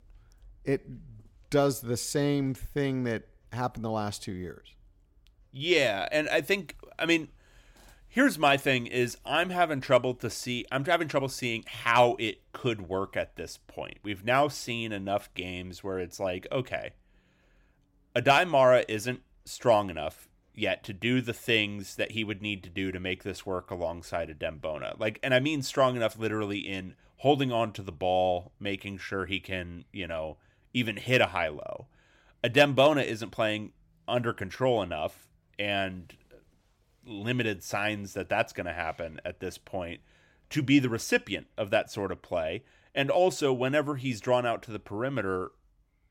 it does the same thing that happened the last two years. Yeah, and I think, I mean, here's my thing is I'm having trouble to see, I'm having trouble seeing how it could work at this point. We've now seen enough games where it's like, okay, a Mara isn't, strong enough yet to do the things that he would need to do to make this work alongside a dembona like and i mean strong enough literally in holding on to the ball making sure he can you know even hit a high low a dembona isn't playing under control enough and limited signs that that's going to happen at this point to be the recipient of that sort of play and also whenever he's drawn out to the perimeter